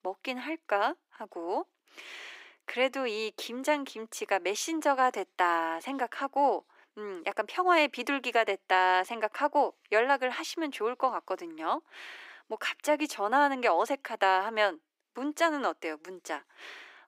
먹긴 할까? 하고. 그래도 이 김장김치가 메신저가 됐다 생각하고, 음, 약간 평화의 비둘기가 됐다 생각하고 연락을 하시면 좋을 것 같거든요. 뭐, 갑자기 전화하는 게 어색하다 하면 문자는 어때요? 문자.